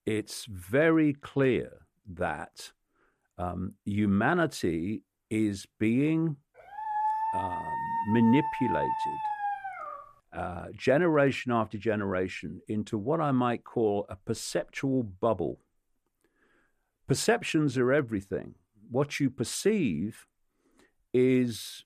it's very clear that um, humanity is being um, manipulated. Uh, generation after generation into what I might call a perceptual bubble. Perceptions are everything. What you perceive is